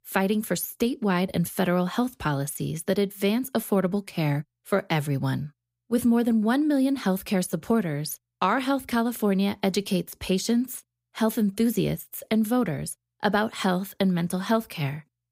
fighting for statewide and federal health policies that advance affordable care for everyone. With more than 1 million health care supporters, Our Health California educates patients, health enthusiasts, and voters about health and mental health care,